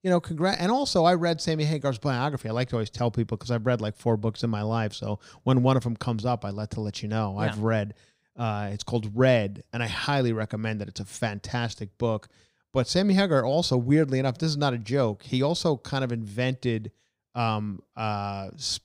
you know, congrats. And also I read Sammy Hagar's biography. I like to always tell people because I've read like four books in my life. So when one of them comes up, I like to let you know. Yeah. I've read, uh, it's called Red and I highly recommend it. It's a fantastic book. But Sammy Hagar also, weirdly enough, this is not a joke. He also kind of invented... Um, uh,